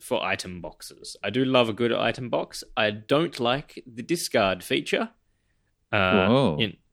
for item boxes. I do love a good item box. I don't like the discard feature uh, in